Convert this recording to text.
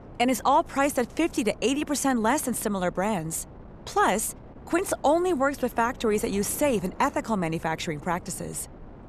And is all priced at 50 to 80% less than similar brands. Plus, Quince only works with factories that use safe and ethical manufacturing practices.